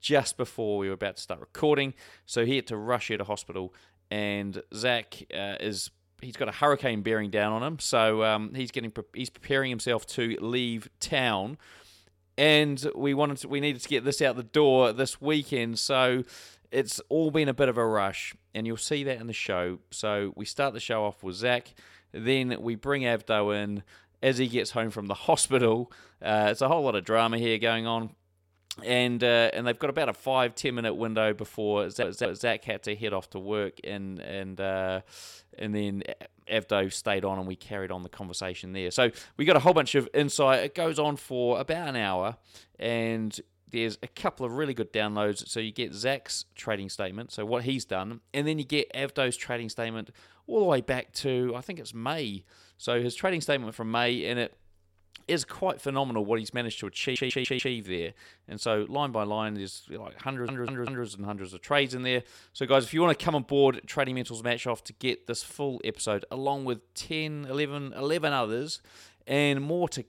just before we were about to start recording. So he had to rush her to hospital. And Zach uh, is. He's got a hurricane bearing down on him, so um, he's getting he's preparing himself to leave town. And we wanted to, we needed to get this out the door this weekend, so it's all been a bit of a rush. And you'll see that in the show. So we start the show off with Zach, then we bring Avdo in as he gets home from the hospital. Uh, it's a whole lot of drama here going on, and uh, and they've got about a five ten minute window before Zach had to head off to work, and and uh, and then. Avdo stayed on and we carried on the conversation there. So we got a whole bunch of insight. It goes on for about an hour and there's a couple of really good downloads. So you get Zach's trading statement, so what he's done, and then you get Avdo's trading statement all the way back to, I think it's May. So his trading statement from May in it. Is quite phenomenal what he's managed to achieve there. And so line by line, there's like hundreds and hundreds of trades in there. So guys, if you want to come aboard Trading Mentals Match Off to get this full episode along with 10, 11, 11 others and more to